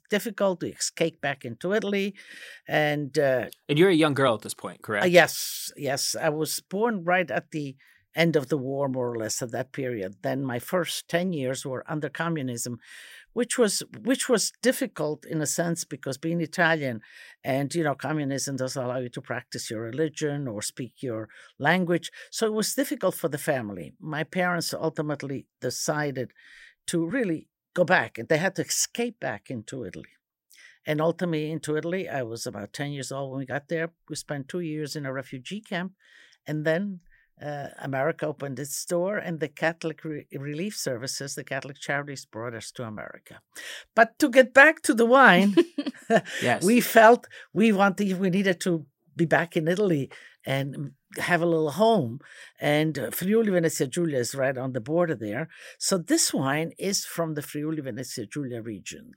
difficult to escape back into Italy, and uh, and you're a young girl at this point, correct? Uh, yes, yes, I was born right at the end of the war, more or less at that period. Then my first ten years were under communism. Which was which was difficult in a sense because being Italian and you know, communism doesn't allow you to practice your religion or speak your language. So it was difficult for the family. My parents ultimately decided to really go back and they had to escape back into Italy. And ultimately into Italy, I was about ten years old when we got there. We spent two years in a refugee camp and then uh, america opened its door and the catholic re- relief services the catholic charities brought us to america but to get back to the wine we felt we wanted we needed to be back in italy and have a little home and uh, friuli-venezia giulia is right on the border there so this wine is from the friuli-venezia giulia region